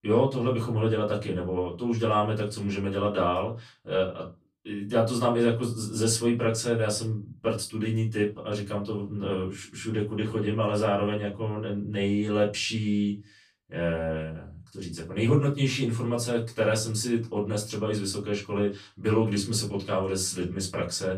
jo, tohle bychom mohli dělat taky, nebo to už děláme, tak co můžeme dělat dál. A já to znám i jako ze své praxe, já jsem prac studijní typ a říkám to všude, kudy chodím, ale zároveň jako nejlepší, jak to říct, jako nejhodnotnější informace, které jsem si odnes třeba i z vysoké školy, bylo, když jsme se potkávali s lidmi z praxe